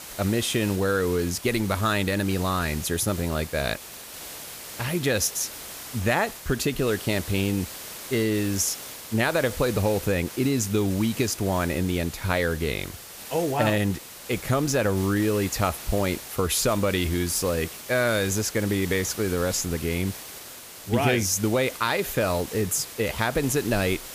a mission where it was getting behind enemy lines or something like that, I just that particular campaign is now that I've played the whole thing, it is the weakest one in the entire game. Oh, wow. And it comes at a really tough point for somebody who's like, oh, is this gonna be basically the rest of the game?" Right. Because the way I felt, it's it happens at night.